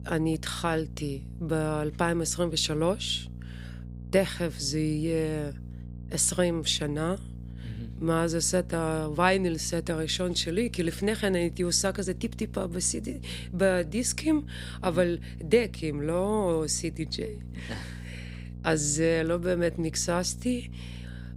אני התחלתי ב-2023, תכף זה יהיה 20 שנה, mm-hmm. מאז הסט הוויינל סט הראשון שלי, כי לפני כן הייתי עושה כזה טיפ-טיפה ב- CD, בדיסקים, mm-hmm. אבל דקים, לא CDJ. אז לא באמת נקססתי,